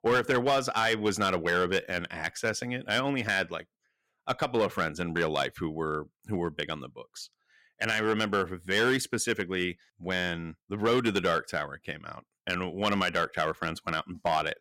Or if there was, I was not aware of it and accessing it. I only had like a couple of friends in real life who were who were big on the books. And I remember very specifically when The Road to the Dark Tower came out and one of my Dark Tower friends went out and bought it